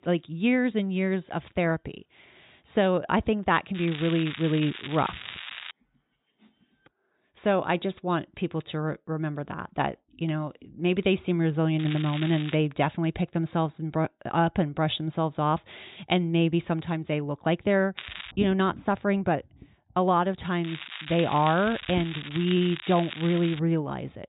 like years and years of therapy. So I think that can be really, really rough. So I just want people to re- remember that, that, you know, maybe they seem resilient in the moment and they definitely pick themselves and br- up and brush themselves off. And maybe sometimes they look like they're, you know, not suffering, but a lot of times they are and we don't really realize